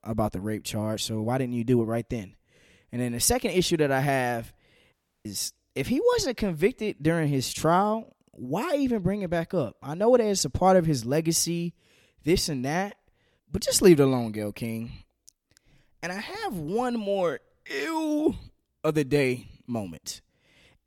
about the rape charge. So why didn't you do it right then? And then the second issue that I have is if he wasn't convicted during his trial, why even bring it back up? I know that it's a part of his legacy this and that, but just leave it alone, girl king, and I have one more ew of the day moment,